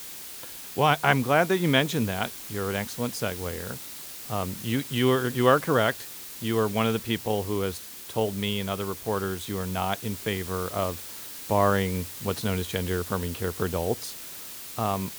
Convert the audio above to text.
well, i'm glad that you mentioned that. you're an excellent segwayer. Um, you, you, you are correct. you are one of the people who has told me and other reporters you are not in favor of barring what's known as gender-affirming care for adults. Um,